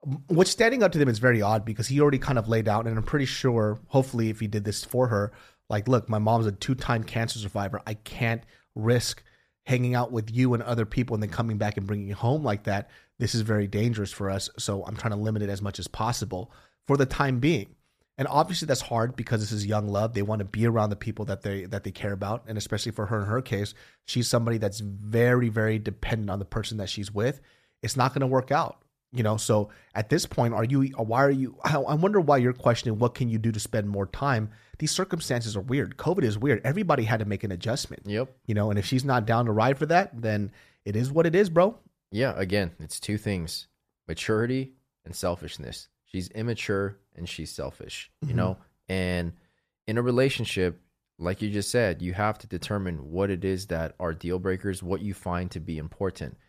what's standing up to them is very odd because he already kind of laid out, and I'm pretty sure. Hopefully, if he did this for her, like, look, my mom's a two time cancer survivor. I can't risk hanging out with you and other people and then coming back and bringing you home like that this is very dangerous for us so i'm trying to limit it as much as possible for the time being and obviously that's hard because this is young love they want to be around the people that they that they care about and especially for her in her case she's somebody that's very very dependent on the person that she's with it's not going to work out you know, so at this point, are you? Why are you? I wonder why you're questioning. What can you do to spend more time? These circumstances are weird. COVID is weird. Everybody had to make an adjustment. Yep. You know, and if she's not down to ride for that, then it is what it is, bro. Yeah. Again, it's two things: maturity and selfishness. She's immature and she's selfish. You mm-hmm. know, and in a relationship, like you just said, you have to determine what it is that are deal breakers, what you find to be important,